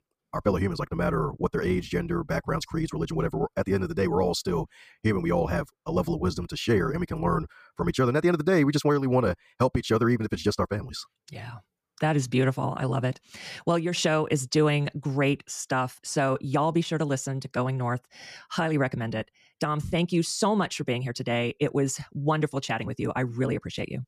our fellow humans, like no matter what their age, gender, backgrounds, creeds, religion, whatever. We're, at the end of the day, we're all still human. We all have a level of wisdom to share, and we can learn from each other. And at the end of the day, we just really want to help each other, even if it's just our families. Yeah. That is beautiful. I love it. Well, your show is doing great stuff. So, y'all be sure to listen to Going North. Highly recommend it. Dom, thank you so much for being here today. It was wonderful chatting with you. I really appreciate you.